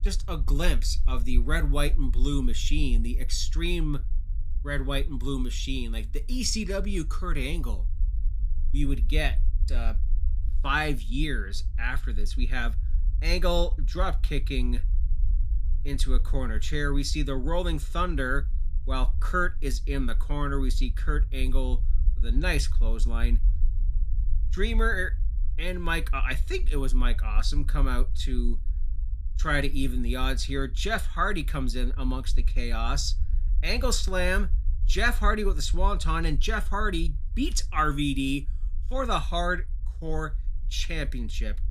just a glimpse of the red, white, and blue machine, the extreme red, white, and blue machine, like the ECW Kurt Angle. We would get uh, five years after this. We have Angle drop kicking into a corner chair. We see the Rolling Thunder while Kurt is in the corner. We see Kurt Angle with a nice clothesline. Streamer and Mike, I think it was Mike Awesome, come out to try to even the odds here. Jeff Hardy comes in amongst the chaos. Angle slam. Jeff Hardy with the Swanton. And Jeff Hardy beats RVD for the hardcore championship.